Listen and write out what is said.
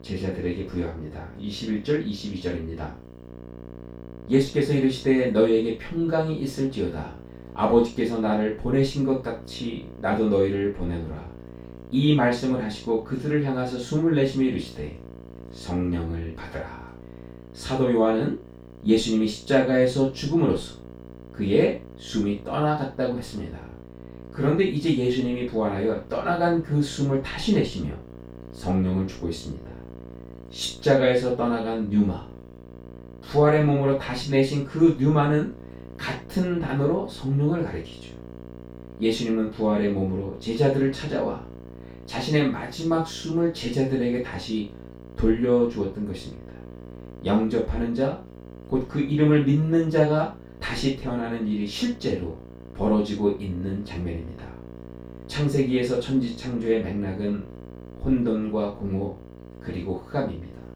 제자들에게 부여합니다. 21절, 22절입니다. 예수께서 이르시되 너희에게 평강이 있을지어다 아버지께서 나를 보내신 것 같이 나도 너희를 보내노라 이 말씀을 하시고 그들을 향해서 숨을 내쉬며 이르시되 성령을 받으라 사도 요한은 예수님이 십자가에서 죽음으로써 그의 숨이 떠나갔다고 했습니다 그런데 이제 예수님이 부활하여 떠나간 그 숨을 다시 내시며 성령을 주고 있습니다 십자가에서 떠나간 뉴마 부활의 몸으로 다시 내신 그 뉴마는 같은 단어로 성령을 가리키죠. 예수님은 부활의 몸으로 제자들을 찾아와 자신의 마지막 숨을 제자들에게 다시 돌려주었던 것입니다. 영접하는 자곧그 이름을 믿는자가 다시 태어나는 일이 실제로 벌어지고 있는 장면입니다. 창세기에서 천지 창조의 맥락은 혼돈과 공허 그리고 흑암입니다.